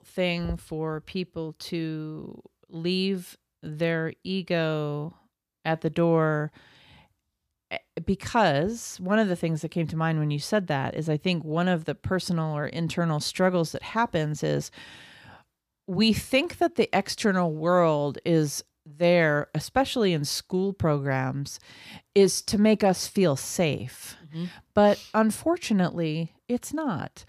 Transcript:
thing for people to leave their ego at the door, because one of the things that came to mind when you said that is, I think one of the personal or internal struggles that happens is we think that the external world is there especially in school programs is to make us feel safe mm-hmm. but unfortunately it's not